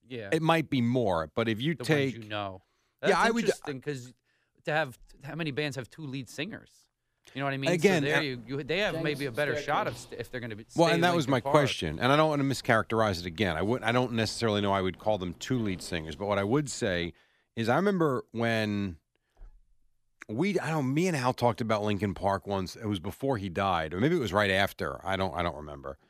Yeah, it might be more. But if you the take, you no, know. yeah, I interesting would because to have how many bands have two lead singers? You know what I mean? Again, so you, they have maybe a better shot of st- if they're going to be. Well, and that was my Park. question, and I don't want to mischaracterize it again. I would I don't necessarily know. I would call them two lead singers. But what I would say is, I remember when we, I don't, me and Hal talked about Lincoln Park once. It was before he died, or maybe it was right after. I don't. I don't remember.